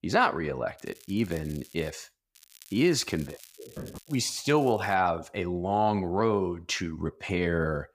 he's not reelected, even if he is convicted. We still will have a long road to repair